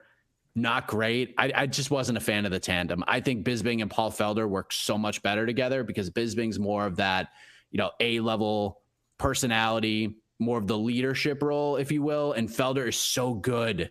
not great i, I just wasn't a fan of the tandem i think bisbing and paul felder work so much better together because bisbing's more of that you know a-level personality more of the leadership role if you will and felder is so good